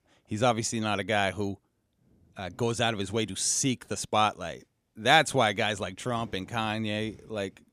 he's obviously not a guy who uh, goes out of his way to seek the spotlight that's why guys like trump and kanye like